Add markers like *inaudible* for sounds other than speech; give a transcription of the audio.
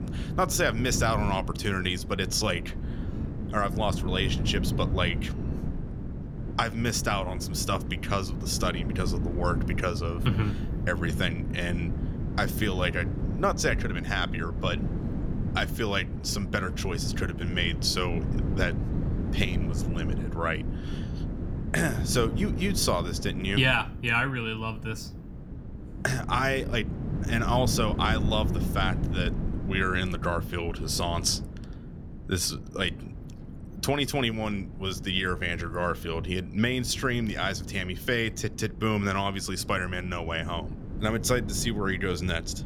not to say i've missed out on opportunities but it's like or i've lost relationships but like i've missed out on some stuff because of the studying because of the work because of mm-hmm. everything and i feel like i not to say I could have been happier, but I feel like some better choices could have been made so that pain was limited, right? *clears throat* so you you saw this, didn't you? Yeah, yeah, I really love this. *clears throat* I like, and also I love the fact that we are in the Garfield Hassan's. This like 2021 was the year of Andrew Garfield. He had mainstreamed the eyes of Tammy Faye, tit tit boom, and then obviously Spider Man No Way Home. And I'm excited to see where he goes next.